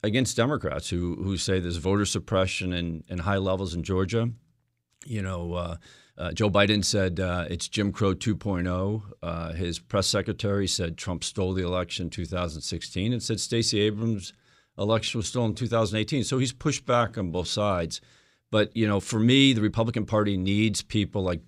against Democrats who, who say there's voter suppression in, in high levels in Georgia. You know, uh, uh, Joe Biden said uh, it's Jim Crow 2.0. Uh, his press secretary said Trump stole the election in 2016, and said Stacey Abrams election was still in 2018 so he's pushed back on both sides but you know for me the republican party needs people like